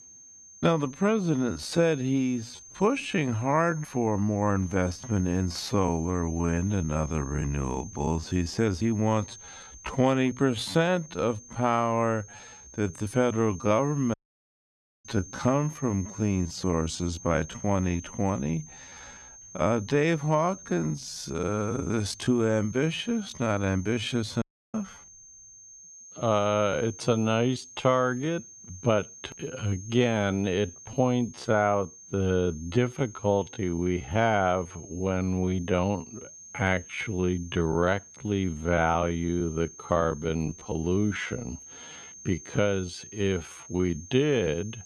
now the president said he's pushing hard for more investment in solar wind and other renewables he says he wants 20% of power that the federal government to come from clean sources by 2020 uh, dave hawkins is uh, too ambitious not ambitious enough uh, it's a nice target, but again, it points out the difficulty we have when we don't actually directly value the carbon pollution. Because if we did,